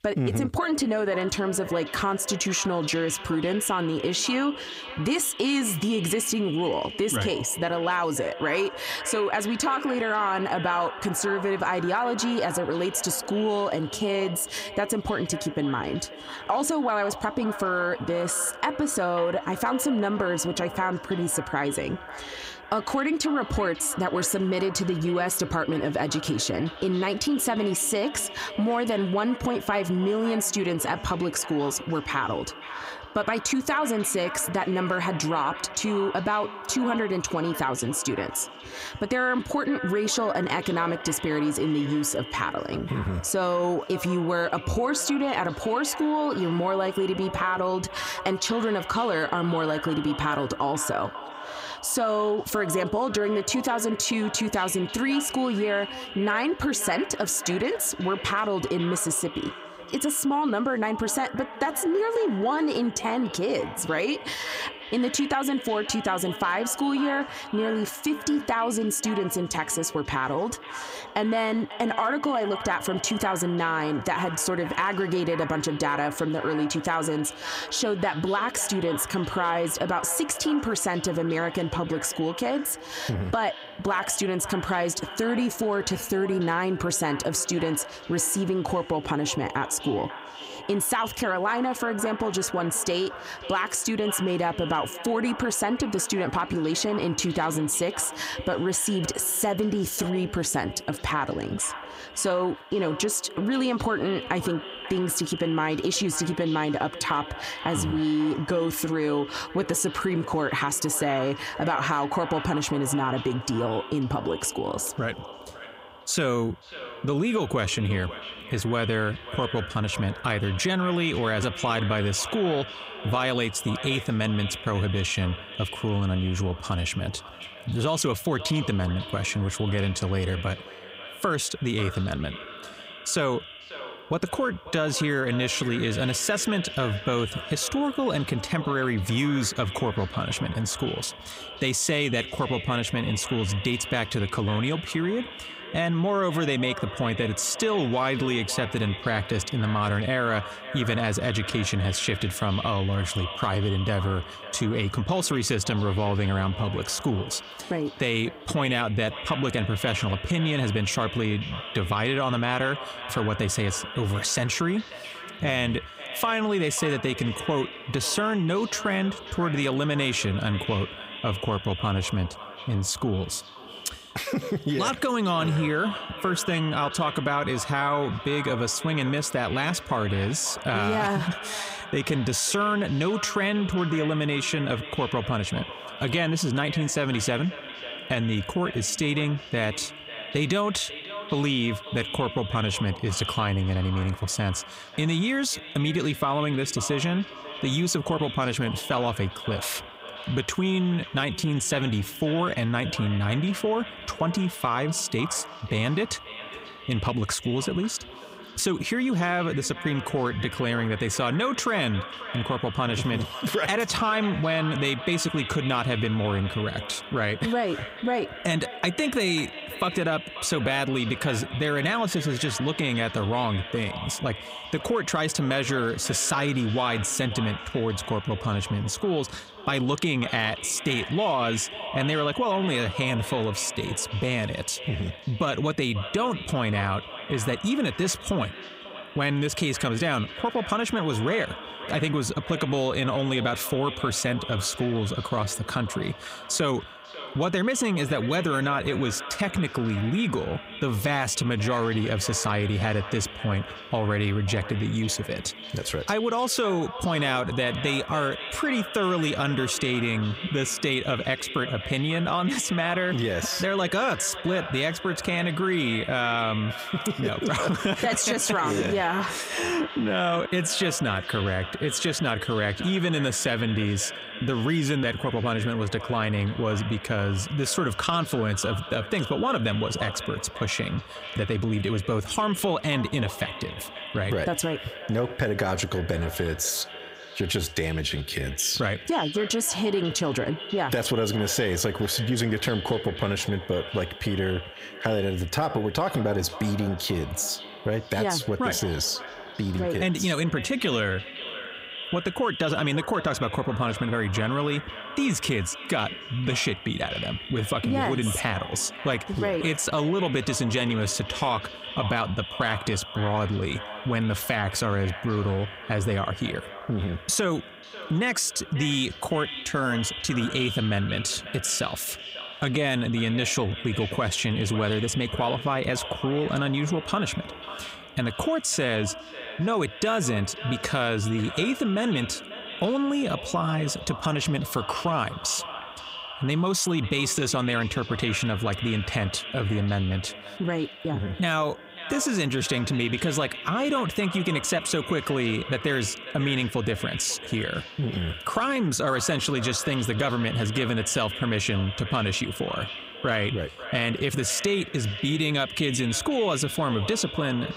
But mm-hmm. it's important to know that, in terms of like constitutional jurisprudence on the issue, this is the existing rule, this right. case that allows it, right? So, as we talk later on about conservative ideology as it relates to school and kids, that's important to keep in mind. Also, while I was prepping for this episode, I found some numbers which I found pretty surprising. According to reports that were submitted to the US Department of Education, in 1976, more than 1.5 million students at public schools were paddled. But by 2006, that number had dropped to about 220,000 students. But there are important racial and economic disparities in the use of paddling. Mm-hmm. So, if you were a poor student at a poor school, you're more likely to be paddled, and children of color are more likely to be paddled also. So, for example, during the 2002 2003 school year, 9% of students were paddled in Mississippi it's a small number 9% but that's nearly 1 in 10 kids right in the 2004 2005 school year nearly 50,000 students in Texas were paddled and then an article i looked at from 2009 that had sort of aggregated a bunch of data from the early 2000s showed that black students comprised about 16% of american public school kids mm-hmm. but Black students comprised 34 to 39% of students receiving corporal punishment at school. In South Carolina, for example, just one state, Black students made up about 40% of the student population in 2006, but received 73% of paddlings. So, you know, just really important, I think things to keep in mind issues to keep in mind up top as mm-hmm. we go through what the supreme court has to say about how corporal punishment is not a big deal in public schools right so the legal question here is whether corporal punishment either generally or as applied by this school violates the 8th amendment's prohibition of cruel and unusual punishment there's also a 14th amendment question which we'll get into later but first the 8th amendment so what the court does here initially is an assessment of both historical and contemporary views of corporal punishment in schools. They say that corporal punishment in schools dates back to the colonial period. And moreover, they make the point that it's still widely accepted and practiced in the modern era, even as education has shifted from a largely private endeavor to a compulsory system revolving around public schools. Right. They point out that public and professional opinion has been sharply divided on the matter. For what they say is over a century. And finally, they say that they can, quote, discern no trend toward the elimination, unquote, of corporal punishment in schools. yeah. A lot going on yeah. here. First thing I'll talk about is how big of a swing and miss that last part is. Yeah. Uh, they can discern no trend toward the elimination of corporal punishment. Again, this is 1977, and the court is stating that they don't. Believe that corporal punishment is declining in any meaningful sense. In the years immediately following this decision, the use of corporal punishment fell off a cliff. Between 1974 and 1994, 25 states banned it, in public schools at least. So here you have the Supreme Court declaring that they saw no trend in corporal punishment right. at a time when they basically could not have been more incorrect, right? Right, right. And I think they. Fucked it up so badly because their analysis is just looking at the wrong things. Like the court tries to measure society wide sentiment towards corporal punishment in schools by looking at state laws, and they were like, well, only a handful of states ban it. Mm-hmm. But what they don't point out is that even at this point, when this case comes down, corporal punishment was rare. I think it was applicable in only about 4% of schools across the country. So what they're missing is that whether or not it was technically legal, the vast majority of society had at this point already rejected the use of it. That's right. I would also point out that they are pretty thoroughly understating the state of expert opinion on this matter. Yes, they're like, oh, it's split. The experts can't agree. Um, no, that's just wrong. Yeah. yeah, no, it's just not correct. It's just not correct. Even in the '70s the reason that corporal punishment was declining was because this sort of confluence of, of things but one of them was experts pushing that they believed it was both harmful and ineffective right right that's right no pedagogical benefits you're just damaging kids right yeah you're just hitting children yeah that's what i was gonna say it's like we're using the term corporal punishment but like peter highlighted at the top what we're talking about is beating kids right that's yeah. what right. this is beating right. kids and you know in particular what the court does, I mean, the court talks about corporal punishment very generally. These kids got the shit beat out of them with fucking yes. wooden paddles. Like, right. it's a little bit disingenuous to talk about the practice broadly when the facts are as brutal as they are here. Mm-hmm. So, next, the court turns to the Eighth Amendment itself. Again, the initial legal question is whether this may qualify as cruel and unusual punishment. And the court says, no, it doesn't because the 8th amendment only applies to punishment for crimes. And they mostly base this on their interpretation of like the intent of the amendment. Right, yeah. Mm-hmm. Now, this is interesting to me because like I don't think you can accept so quickly that there's a meaningful difference here. Mm-mm. Crimes are essentially just things the government has given itself permission to punish you for, right? Right and if the state is beating up kids in school as a form of discipline